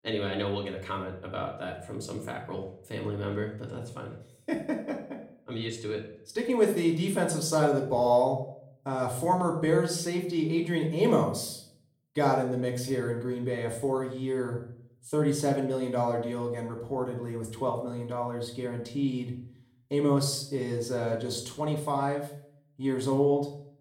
Anyway, I know we'll get a comment about that from some FACREL family member, but that's fine. I'm used to it. Sticking with the defensive side of the ball, uh, former Bears safety Adrian Amos got in the mix here in Green Bay, a four year, $37 million deal, again, reportedly with $12 million guaranteed. Amos is uh, just 25 years old.